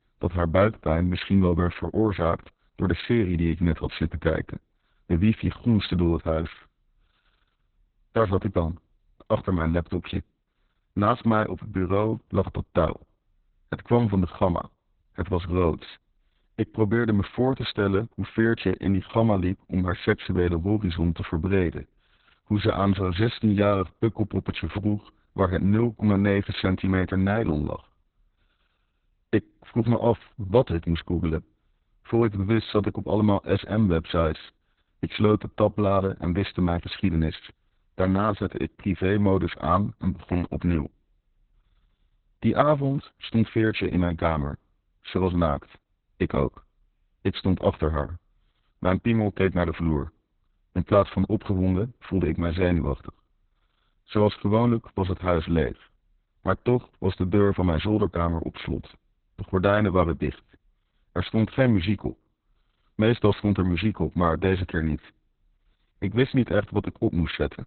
dat haar buikpijn misschien wel werd veroorzaakt door de serie die ik net had zitten kijken. De wifi groenste door het huis. Daar zat ik dan achter mijn laptopje. Naast mij op het bureau lag dat touw. Het kwam van de gamma. Het was rood. Ik probeerde me voor te stellen hoe Veertje in die gamma liep om haar seksuele horizon te verbreden. Hoe ze aan zo'n 16-jarig pukkelpoppetje vroeg waar het 0,9 centimeter nylon lag. Ik vroeg me af wat ik moest googlen. Voor ik het wist zat ik op allemaal SM-websites. Ik sloot de tabbladen en wist mijn geschiedenis. Daarna zette ik privémodus aan en begon opnieuw. Die avond stond Veertje in mijn kamer. Ze was naakt. Ik ook. Ik stond achter haar. Mijn piemel keek naar de vloer. In plaats van opgewonden, voelde ik mij zenuwachtig. Zoals gewoonlijk was het huis leeg. Maar toch was de deur van mijn zolderkamer op slot. De gordijnen waren dicht. Er stond geen muziek op. Meestal stond er muziek op, maar deze keer niet. Ik wist niet echt wat ik op moest zetten.